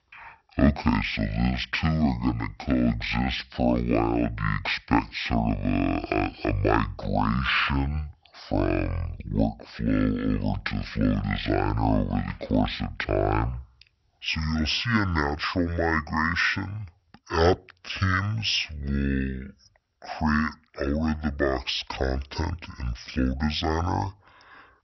okay so those two are going to coexist for a while do you expect sort of a, a, a migration from workflow over to flow designer over the course of time so, you'll see a natural migration. App teams will create out of the box content in Flow Designer